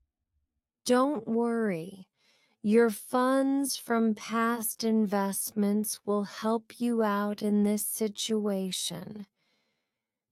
Don't worry, your funds from past investments will help you out in this situation.